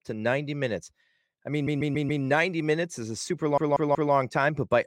to 90 minutes. I mean, 90 minutes is a super long time, but by